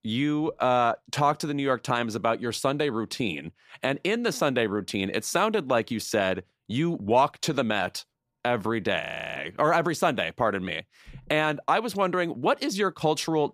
you uh, talked to the New York Times about your Sunday routine, and in the Sunday routine, it sounded like you said you walk to the Met every day or every Sunday. Pardon me. And I was wondering, what is your cultural